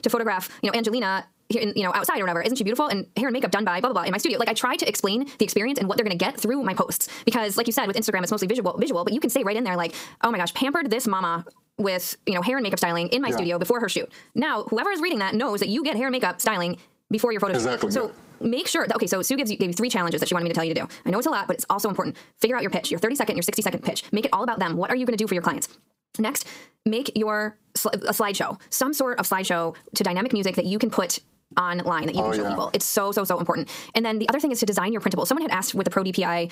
to photograph, you know, Angelina here in, you know, outside or whatever. Isn't she beautiful? And hair and makeup done by blah blah blah in my studio. Like I try to explain the experience and what they're gonna get through my posts. Because like you said, with Instagram it's mostly visual visual, but you can say right in there like Oh my gosh, pampered this mama with you know hair and makeup styling in my yeah. studio before her shoot. Now, whoever is reading that knows that you get hair and makeup styling before your photo exactly, shoot. Exactly. So yeah. make sure that okay, so Sue gives you gave you three challenges that she wanted me to tell you to do. I know it's a lot, but it's also important. Figure out your pitch, your 30-second, your 60-second pitch. Make it all about them. What are you gonna do for your clients? Next make your sl- a slideshow some sort of slideshow to dynamic music that you can put online that you oh, can yeah. show people it's so so so important and then the other thing is to design your printables someone had asked what the pro dpi